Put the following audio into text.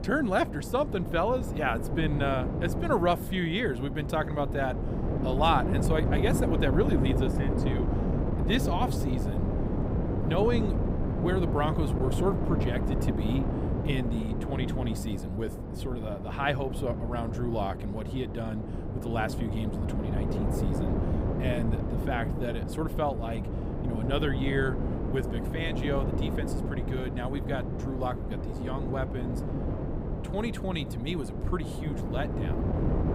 turn left or something, fellas. Yeah, it's been uh it's been a rough few years. We've been talking about that a lot, and so I, I guess that what that really leads us into this off season, knowing where the Broncos were sort of projected to be in the 2020 season, with sort of the the high hopes around Drew Lock and what he had done with the last few games of the 2019 season. And the fact that it sort of felt like, you know, another year with Vic Fangio, the defense is pretty good. Now we've got Drew Lock, we've got these young weapons. 2020 to me was a pretty huge letdown.